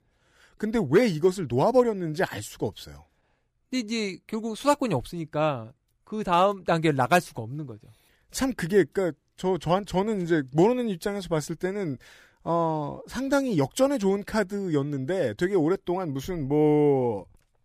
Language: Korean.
근데 왜 이것을 놓아버렸는지 알 수가 없어요. 근데 이제 결국 수사권이 없으니까 그 다음 단계를 나갈 수가 없는 거죠. 참 그게 그러니까 저, 저 저는 이제 모르는 입장에서 봤을 때는 어 상당히 역전에 좋은 카드였는데 되게 오랫동안 무슨 뭐